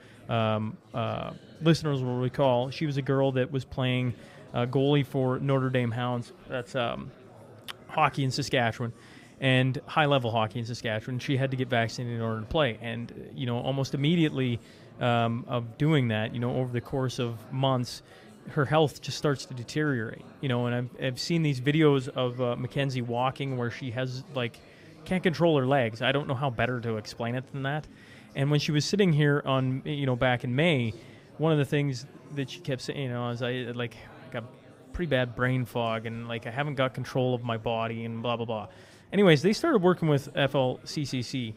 listeners will recall she was a girl that was playing uh, goalie for Notre Dame Hounds. That's um, hockey in Saskatchewan and high level hockey in Saskatchewan. And she had to get vaccinated in order to play, and you know almost immediately um, of doing that, you know over the course of months, her health just starts to deteriorate. You know, and I've I've seen these videos of uh, Mackenzie walking where she has like. Can't control her legs. I don't know how better to explain it than that. And when she was sitting here on, you know, back in May, one of the things that she kept saying, you know, is I like I got pretty bad brain fog and like I haven't got control of my body and blah blah blah. Anyways, they started working with FLCCC,